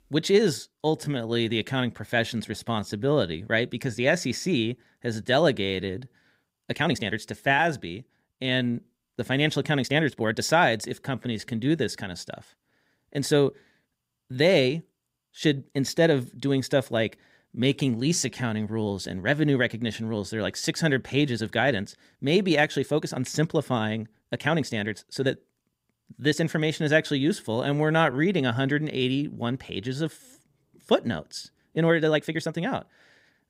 which is ultimately the accounting profession's responsibility, right, because the SEC has delegated accounting standards to FASB and the Financial Accounting Standards Board decides if companies can do this kind of stuff, and so they should. Instead of doing stuff like making lease accounting rules and revenue recognition rules, they're like 600 pages of guidance. Maybe actually focus on simplifying accounting standards so that this information is actually useful, and we're not reading 181 pages of f- footnotes in order to like figure something out.